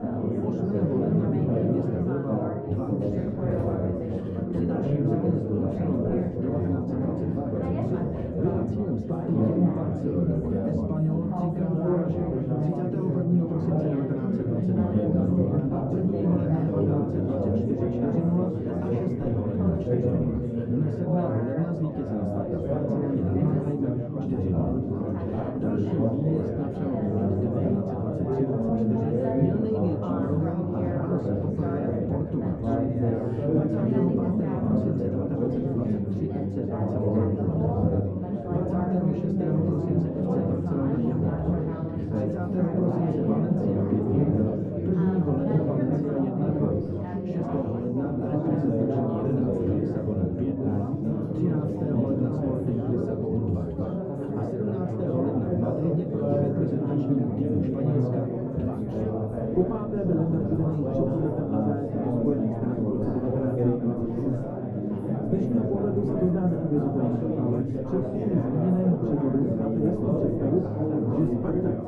8. ledna výběr města Bilbao 2-3. Při dalším zájezdu na přelomu let 1922 23 byla cílem Sparty jen Barcelona, kde Espanyol třikrát poražen. 31. prosince 1922 1 0, 1. ledna 1924 4 a 6. ledna 4 0. Dne 7. ledna zvítězila Sparta v Barceloně nad Mannheimem 4 0. Další výjezd na přelomu let 1923 24 měl největší program a hrálo se poprvé v Portugalsku. 25. prosince 1923 FC Barcelona 01, 1 26. prosince FC Barcelona 1-2, 30. prosince Valencia 5-1, 1. ledna Valencia 1-2, 6. ledna reprezentační 11 Lisabonu 5-0, 13. ledna Sporting Lisabon 2-2 a 17. ledna v Madridě proti reprezentačnímu týmu Španělska 2-3. Po páté byl Janda v Pirenejích před odletem na zájezd do Spojených států v roce 1926. Z dnešního pohledu se to zdá neuvěřitelné, ale z před chvílí zmíněného přehledu máte jasnou představu, že Sparta